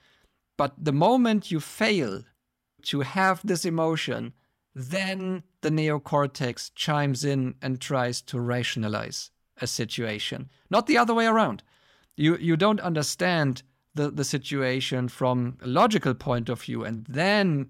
But the moment you fail to have this emotion, then the neocortex chimes in and tries to rationalize a situation. Not the other way around. You, you don't understand the, the situation from a logical point of view, and then